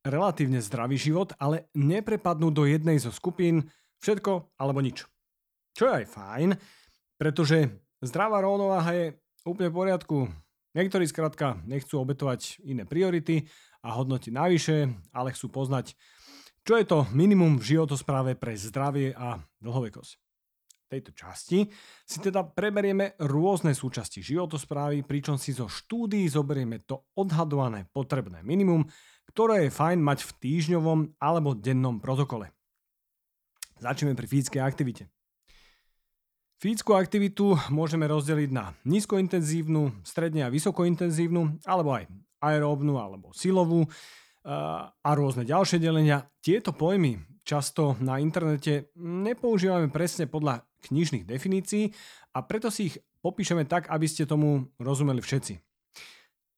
relatívne zdravý život, ale neprepadnú do jednej zo skupín všetko alebo nič. Čo je aj fajn, pretože zdravá rovnováha je úplne v poriadku, Niektorí zkrátka nechcú obetovať iné priority a hodnoti najvyššie, ale chcú poznať, čo je to minimum v životospráve pre zdravie a dlhovekosť. V tejto časti si teda preberieme rôzne súčasti životosprávy, pričom si zo štúdií zoberieme to odhadované potrebné minimum, ktoré je fajn mať v týždňovom alebo dennom protokole. Začneme pri fyzickej aktivite. Fyzickú aktivitu môžeme rozdeliť na nízkointenzívnu, stredne a vysokointenzívnu, alebo aj aerobnú, alebo silovú a rôzne ďalšie delenia. Tieto pojmy často na internete nepoužívame presne podľa knižných definícií a preto si ich popíšeme tak, aby ste tomu rozumeli všetci.